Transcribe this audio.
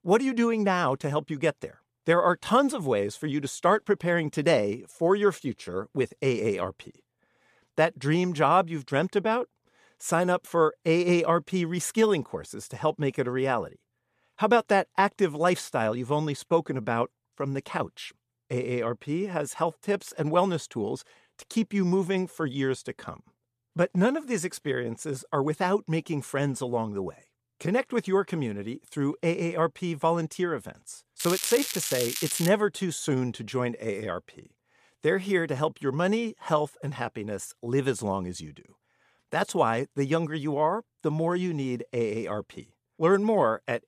What are you doing now to help you get there? There are tons of ways for you to start preparing today for your future with AARP. That dream job you've dreamt about? Sign up for AARP reskilling courses to help make it a reality. How about that active lifestyle you've only spoken about from the couch? AARP has health tips and wellness tools to keep you moving for years to come. But none of these experiences are without making friends along the way. Connect with your community through AARP volunteer events. So it's safe to say it's never too soon to join AARP. They're here to help your money, health, and happiness live as long as you do. That's why the younger you are, the more you need AARP. Learn more at